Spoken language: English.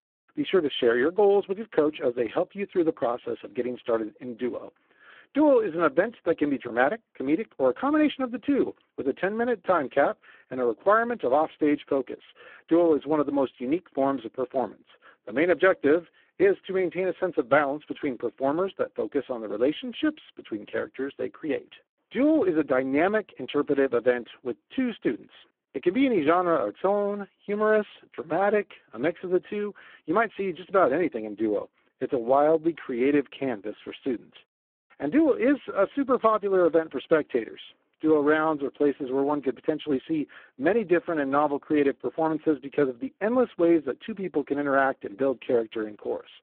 Be sure to share your goals with your coach as they help you through the process of getting started in duo. Duo is an event that can be dramatic, comedic, or a combination of the two. With a 10-minute time cap and a requirement of off-stage focus, duo is one of the most unique forms of performance. The main objective is to maintain a sense of balance between performers that focus on the relationships between characters they create. Duo is a dynamic interpretive event with two students. It can be any genre or tone, humorous, dramatic, a mix of the two. You might see just about anything in duo. It's a wildly creative canvas for students. And duo is a super popular event for spectators. Duo rounds are places where one could potentially see many different and novel creative performances because of the endless ways that two people can interact and build character in chorus.